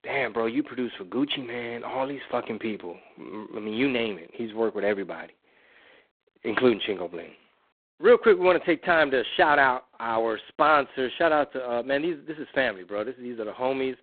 damn bro you produce for gucci man all these fucking people i mean you name it he's worked with everybody including Chingo bling Real quick, we want to take time to shout out our sponsors. Shout out to uh, man, these this is family, bro. These these are the homies.